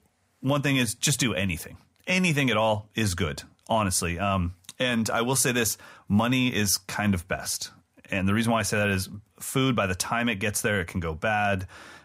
one thing is just do anything. Anything at all is good, honestly. Um, and I will say this money is kind of best. And the reason why I say that is food, by the time it gets there, it can go bad.